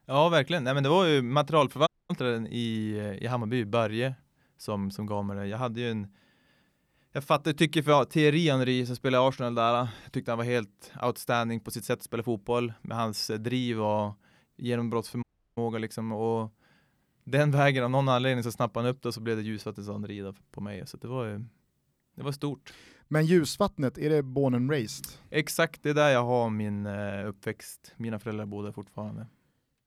Ja verkligen. Nej, men det var ju materialförvaltaren i, i Hammarby, Börje, som, som gav mig det. Jag hade ju en, jag tycker för Thierry Anry som spelade Arsenal där, jag tyckte han var helt outstanding på sitt sätt att spela fotboll med hans driv och genombrottsförmåga liksom och den vägen av någon anledning så snappade han upp det och så blev det rida på mig så det var ju det var stort. Men ljusvattnet är det born and raised? Exakt, det är där jag har min uppväxt, mina föräldrar bor där fortfarande.